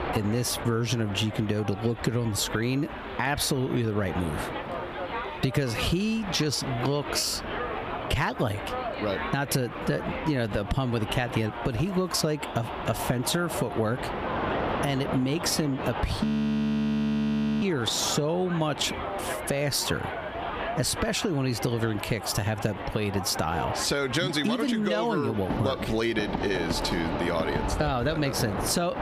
in this version of Jeet Kune Do to look good on the screen, absolutely the right move. Because he just looks cat like. Right. Not to that, you know, the pun with the cat the end, but he looks like a, a fencer footwork and it makes him appear so much faster especially when he's delivering kicks to have that bladed style so jonesy why Even don't you go and what bladed is to the audience that, oh that, that makes sense know. so